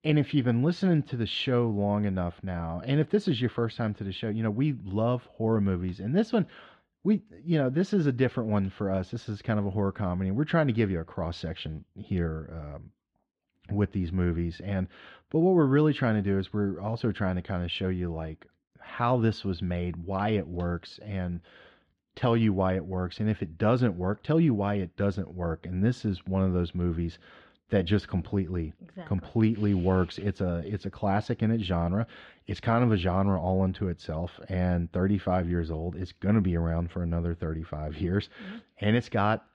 and if you've been listening to the show long enough now, and if this is your first time to the show, you know, we love horror movies. And this one, we, you know, this is a different one for us. This is kind of a horror comedy. We're trying to give you a cross section here um, with these movies. And, but what we're really trying to do is we're also trying to kind of show you like how this was made, why it works and tell you why it works. And if it doesn't work, tell you why it doesn't work. And this is one of those movies. That just completely, exactly. completely works. It's a it's a classic in its genre. It's kind of a genre all unto itself. And thirty five years old. It's gonna be around for another thirty five years, mm-hmm. and it's got